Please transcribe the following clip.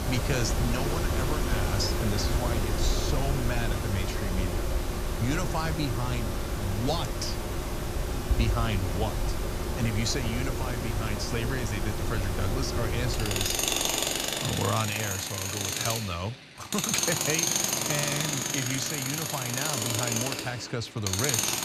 because no one ever asks, and this is why I get so mad at the mainstream media unify behind what? Behind what? And if you say unify behind slavery as they did to Frederick Douglass, our answer is, well, we're on air, so I'll go with hell no. okay. And if you say unify now behind more tax cuts for the rich